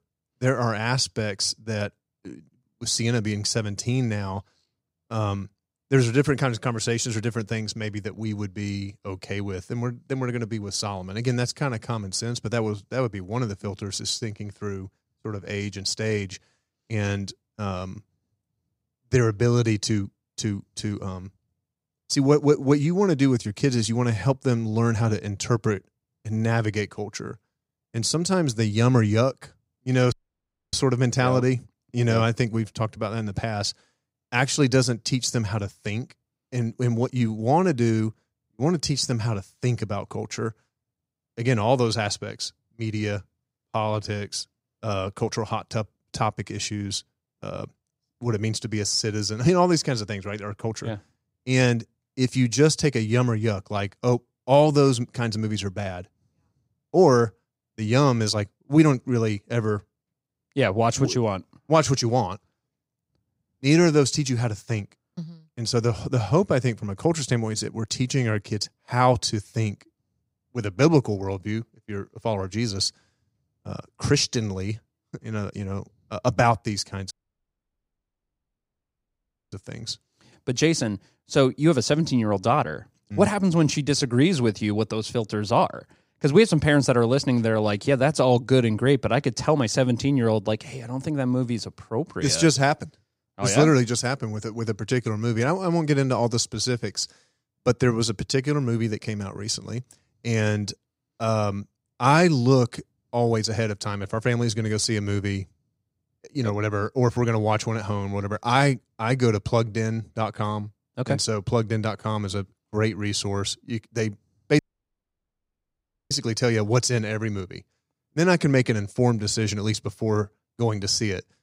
there are aspects that with Sienna being 17 now, um, there's a different kinds of conversations or different things maybe that we would be okay with. And we're, then we're going to be with Solomon again, that's kind of common sense, but that was, that would be one of the filters is thinking through sort of age and stage and, um, their ability to, to, to, um, see what, what, what you want to do with your kids is you want to help them learn how to interpret and navigate culture. And sometimes the yum or yuck, you know, sort of mentality, yeah. you know, yeah. I think we've talked about that in the past actually doesn't teach them how to think. And, and what you want to do, you want to teach them how to think about culture. Again, all those aspects: media, politics, uh, cultural hot t- topic issues, uh, what it means to be a citizen. I mean, all these kinds of things, right? Are culture. Yeah. And if you just take a yum or yuck, like oh, all those kinds of movies are bad, or the yum is like we don't really ever, yeah. Watch what w- you want. Watch what you want. Neither of those teach you how to think. And so the the hope I think from a culture standpoint is that we're teaching our kids how to think with a biblical worldview. If you're a follower of Jesus, uh, Christianly, you know, you know about these kinds of things. But Jason, so you have a 17 year old daughter. Mm-hmm. What happens when she disagrees with you? What those filters are? Because we have some parents that are listening. They're like, "Yeah, that's all good and great, but I could tell my 17 year old, like, hey, I don't think that movie is appropriate." It's just happened. Oh, this yeah? literally just happened with a, with a particular movie. And I, I won't get into all the specifics but there was a particular movie that came out recently and um, i look always ahead of time if our family is going to go see a movie you know whatever or if we're going to watch one at home whatever i i go to com, okay and so com is a great resource you, they basically tell you what's in every movie then i can make an informed decision at least before going to see it